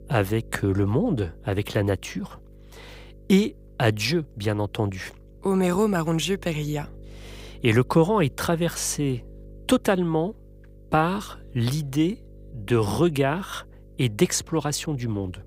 avec le monde, avec la nature, et à Dieu, bien entendu. « Homero marongio peria » Et le Coran est traversé totalement par l'idée de regard et d'exploration du monde.